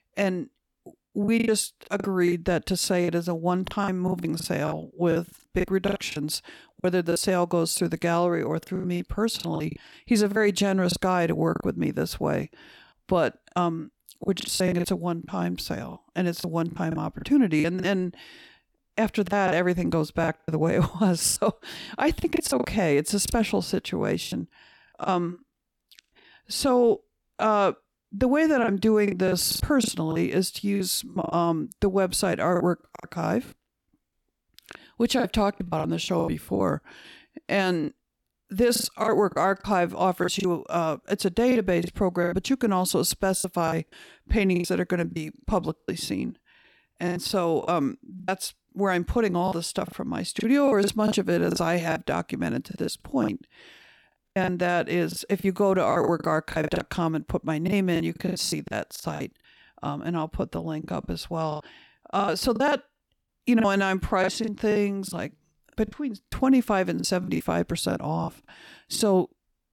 and we just agreed that to say it is a one-time moving sale with big reductions, whether the sale goes through the gallery or through me personally. He's a very generous guy to work with me this way. But, um, we're just saying it's a one-time sale and it's a one-time opportunity. And then after that, everything goes back to the way it was. So I think it's okay. It's a special situation. Um, so, uh, the way that I'm doing this personally is to use um, the website Artwork Archive, which I've talked about on the show before. And this Artwork Archive offers you, uh, it's a database program, but you can also specify paintings that are going to be publicly seen. And so um, that's where I'm putting all the stuff from my studio, or as much of it as I have documented to this point. And that is, if you go to artworkarchive.com and put my name in, you can see that site. Um, and I'll put the link up as well. Uh, so that, you know, and I'm pricing things like between 25 and 75% off. So,